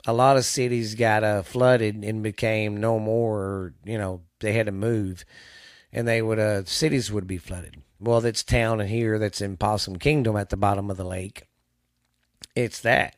a lot of cities got uh, flooded and became no more. You know, they had to move. And they would, uh, cities would be flooded. Well, that's town in here that's in Possum Kingdom at the bottom of the lake. It's that.